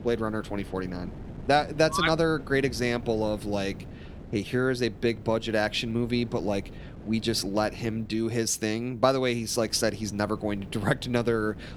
Blade Runner 2049. That That's oh, another I- great example of like. Hey, here is a big budget action movie, but like we just let him do his thing. By the way, he's like said he's never going to direct another